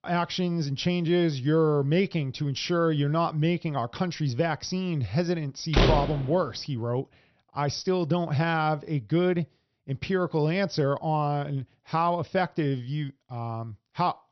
Actions and changes you're making to ensure you're not making our country's vaccine hesitancy problem worse. He wrote, "I still don't have a good empirical answer on how effective you, um, how